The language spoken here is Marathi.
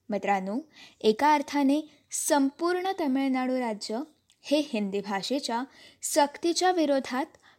मित्रांनो एका अर्थाने संपूर्ण तमिळनाडू राज्य हे हिंदी भाषेच्या सक्तीच्या विरोधात